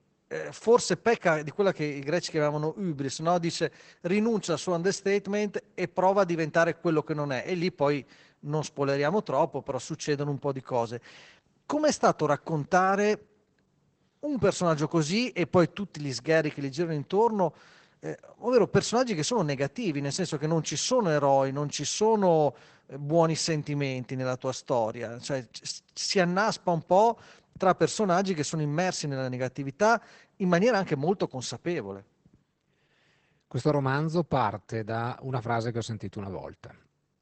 Eh, forse pecca di quella che i greci chiamavano ibris, no? dice rinuncia al suo understatement e prova a diventare quello che non è, e lì poi non spoileriamo troppo, però succedono un po' di cose. Com'è stato raccontare un personaggio così e poi tutti gli sgheri che gli girano intorno, eh, ovvero personaggi che sono negativi, nel senso che non ci sono eroi, non ci sono buoni sentimenti nella tua storia cioè si annaspa un po' tra personaggi che sono immersi nella negatività in maniera anche molto consapevole questo romanzo parte da una frase che ho sentito una volta